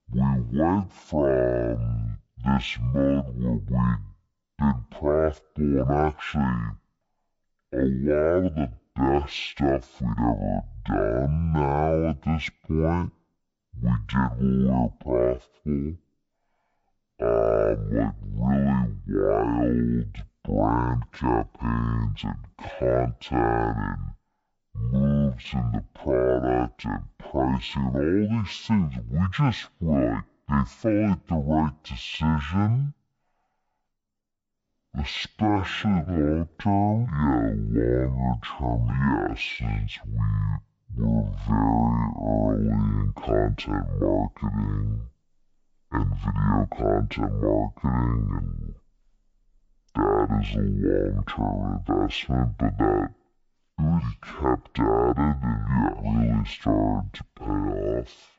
we went from this mode where we'd been profitable and actually a lot of the best stuff we'd ever done. Now at this point, we did what we were profitable um like really wild brand campaigns and content and moves in the product and pricing and all these things we just were like they felt like the right decision especially uh, long term yeah longer term yes. investments. we were very early in content marketing and video content marketing and that is a long term investment but that it was, we kept at it and yes. it really started to pay off